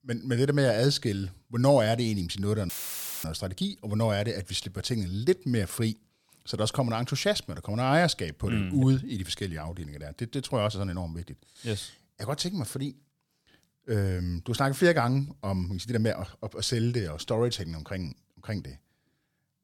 men men det der med at adskille, hvornår er det egentlig, at der er noget strategi, og hvornår er det, at vi slipper tingene lidt mere fri, så der også kommer noget en entusiasme, og der kommer noget ejerskab på det mm. ude i de forskellige afdelinger der. Det, det tror jeg også er sådan enormt vigtigt. Yes. Jeg kan godt tænke mig, fordi øh, du har snakket flere gange om kan sige, det der med at, at sælge det og storytelling omkring. Omkring det.